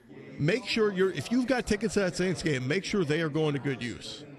Make sure you're if you've got tickets to that Saints game, make sure they are going to good use.